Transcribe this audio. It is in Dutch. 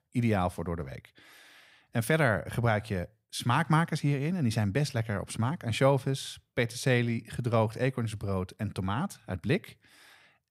Ideaal voor door de week. En verder gebruik je smaakmakers hierin. En die zijn best lekker op smaak: anchovies, peterselie, gedroogd eekonisch brood en tomaat uit blik.